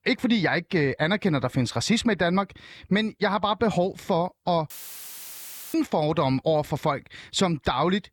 Ikke fordi jeg ikke øh, anerkender, at der findes racisme i Danmark, men jeg har bare behov for at mine fordomme over for folk, som dagligt,